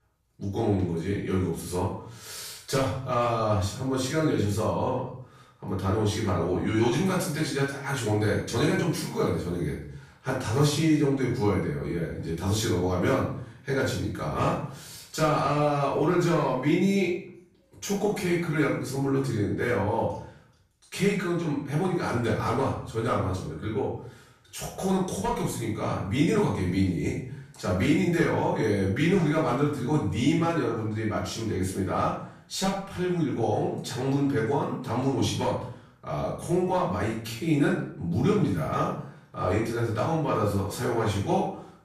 묶어먹는 거지. 여유가 없어서. 자, 아, 시, 한번 시간을 내셔서, 한번 다녀오시기 바라고. 요, 즘 같은 때 진짜 딱 좋은데, 저녁엔 좀 추울 거야, 근데, 저녁엔. 한5시 정도에 구워야 돼요. 예. 이제 5섯시 넘어가면 해가 지니까. 아? 자, 아, 오늘 저 미니 초코 케이크를 여러분께 선물로 드리는데요. 케이크는 좀 해보니까 안 돼. 안 와. 전혀 안 와, 전혀. 그리고 초코는 코밖에 없으니까 미니로 갈게요, 미니. 자, 미니인데요. 예, 미니는 우리가 만들어 드리고, 니만 여러분들이 맞추시면 되겠습니다. 샵8910, 장문 100원, 단문 50원, 아, 콩과 마이 케이는 무료입니다. 아, 인터넷에서 다운받아서 사용하시고,